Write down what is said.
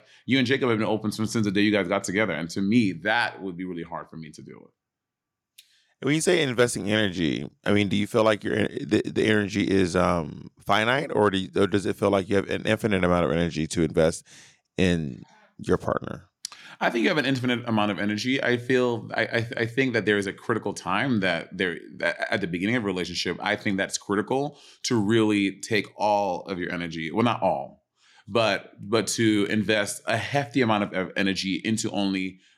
you and Jacob have been open since the day you guys got together. And to me, that would be really hard for me to deal with. When you say investing energy, I mean, do you feel like in, the, the energy is um, finite, or, do you, or does it feel like you have an infinite amount of energy to invest in your partner? i think you have an infinite amount of energy i feel i, I, I think that there is a critical time that there that at the beginning of a relationship i think that's critical to really take all of your energy well not all but but to invest a hefty amount of energy into only